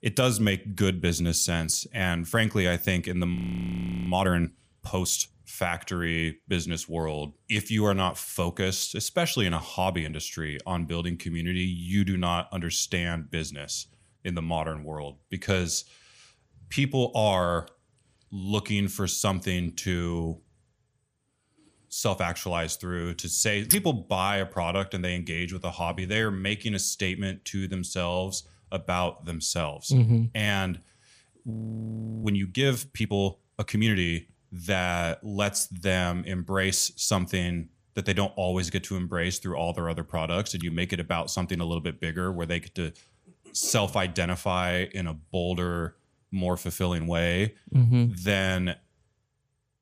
it does make good business sense. And frankly, I think in the modern post-factory business world, if you are not focused, especially in a hobby industry, on building community, you do not understand business in the modern world because people are looking for something to Self-actualized through to say people buy a product and they engage with a hobby. They are making a statement to themselves about themselves. Mm-hmm. And when you give people a community that lets them embrace something that they don't always get to embrace through all their other products, and you make it about something a little bit bigger where they get to self-identify in a bolder, more fulfilling way, mm-hmm. then